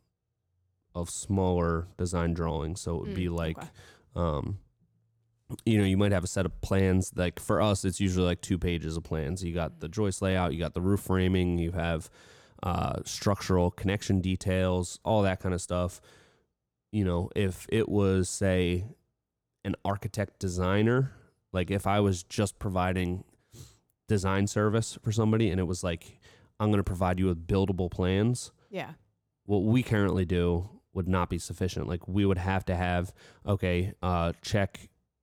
of smaller design drawings so it would mm, be like okay. um you know you might have a set of plans like for us it's usually like two pages of plans you got mm-hmm. the joist layout you got the roof framing you have uh structural connection details all that kind of stuff you know if it was say an architect designer like if i was just providing design service for somebody and it was like i'm going to provide you with buildable plans yeah what we currently do would not be sufficient like we would have to have okay uh check